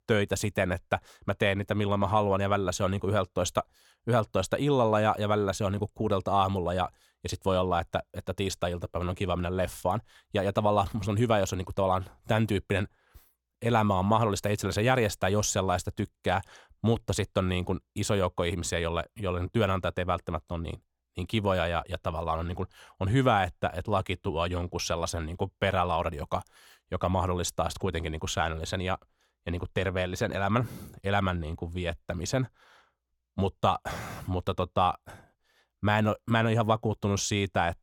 töitä siten että mä teen niitä milloin mä haluan ja vällä se on niinku illalla ja ja välillä se on niin kuin, kuudelta aamulla ja, ja sitten voi olla, että, että tiistai-iltapäivänä on kiva mennä leffaan. Ja, ja tavallaan minusta on hyvä, jos on niinku, tavallaan tämän tyyppinen elämä on mahdollista itsellensä järjestää, jos sellaista tykkää, mutta sitten on niinku iso joukko ihmisiä, jolle, jolle työnantajat ei välttämättä ole niin, niin kivoja. Ja, ja tavallaan on, niinku, on hyvä, että, että laki tuo jonkun sellaisen niinku perälaudan, joka, joka mahdollistaa sitten kuitenkin niinku säännöllisen ja, ja niinku terveellisen elämän, elämän niinku viettämisen. Mutta... mutta tota, Mä en, ole, mä en, ole, ihan vakuuttunut siitä,